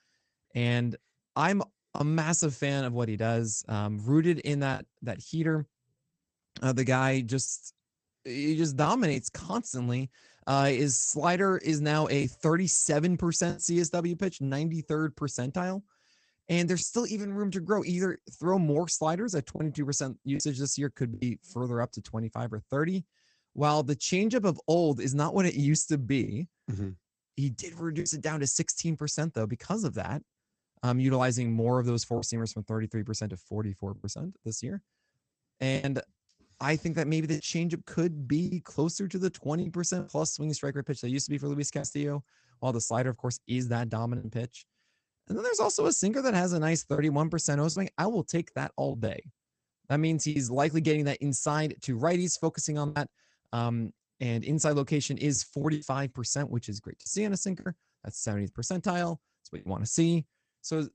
And I'm a massive fan of what he does um, rooted in that, that heater. Uh, the guy just, he just dominates constantly. Uh, his slider is now a 37% CSW pitch, 93rd percentile. And there's still even room to grow either throw more sliders at 22% usage this year could be further up to 25 or 30. While the changeup of old is not what it used to be, mm-hmm. he did reduce it down to 16%, though, because of that, um, utilizing more of those four seamers from 33% to 44% this year. And I think that maybe the changeup could be closer to the 20% plus swing striker pitch that used to be for Luis Castillo, while the slider, of course, is that dominant pitch. And then there's also a sinker that has a nice 31% O swing. I will take that all day. That means he's likely getting that inside to righties, focusing on that. Um, and inside location is 45%, which is great to see on a sinker. That's 70th percentile. That's what you want to see. So